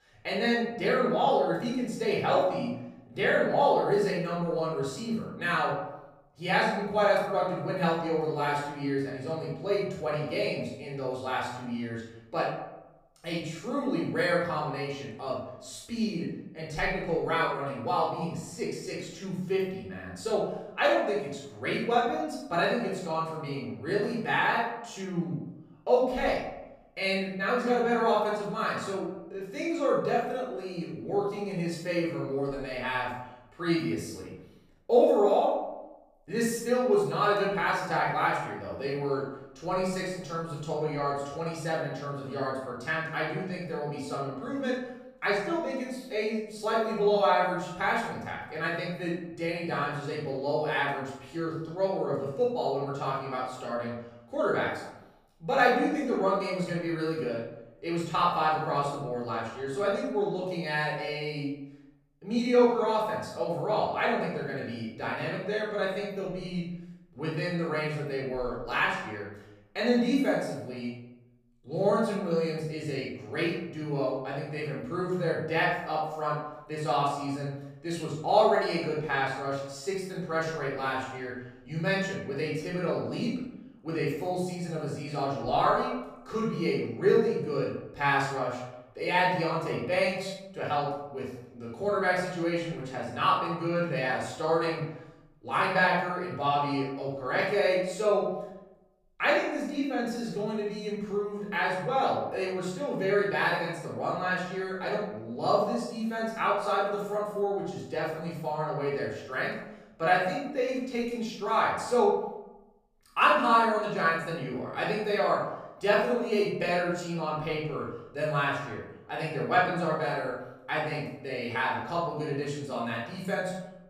And then Darren Waller, if he can stay healthy, Darren Waller is a number one receiver. Now, he hasn't been quite as productive when healthy over the last two years, and he's only played 20 games in those last two years. But a truly rare combination of speed and technical route running while being 6'6, 250, man. So I don't think it's great weapons, but I think it's gone from being really bad to okay. And now he's got a better offensive mind. So things are definitely working in his favor more than they have previously. Overall, this still was not a good pass attack last year, though. They were. 26 in terms of total yards, 27 in terms of yards per attempt. I do think there will be some improvement. I still think it's a slightly below average passing attack. And I think that Danny Dimes is a below average pure thrower of the football when we're talking about starting quarterbacks. But I do think the run game is going to be really good. It was top five across the board last year. So I think we're looking at a mediocre offense overall. I don't think they're going to be dynamic there, but I think they'll be within the range that they were last year. And then defensively, Lawrence and Williams is a great duo. I think they've improved their depth up front this offseason. This was already a good pass rush, sixth in pressure rate last year. You mentioned with a Thibodeau leap, with a full season of Aziz Ajulari, could be a really good pass rush. They add Deontay Banks to help with the cornerback situation, which has not been good. They add a starting linebacker in Bobby Okereke. So. I think this defense is going to be improved as well. They were still very bad against the run last year. I don't love this defense outside of the front four, which is definitely far and away their strength, but I think they've taken strides. So I'm higher on the Giants than you are. I think they are definitely a better team on paper than last year. I think their weapons are better. I think they have a couple good additions on that defense.